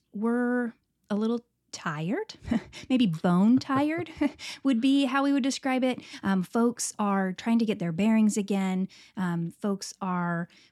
we're a little Tired, maybe bone tired would be how we would describe it. Um, folks are trying to get their bearings again. Um, folks are